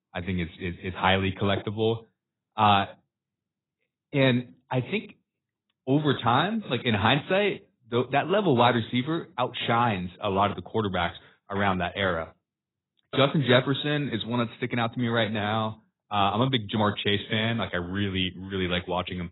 I think is is, is highly collectible. Uh, and I think over time, like in hindsight, the, that level wide receiver outshines a lot of the quarterbacks around that era. Justin Jefferson is one that's sticking out to me right now. Uh, I'm a big Jamar Chase fan. Like, I really, really like watching him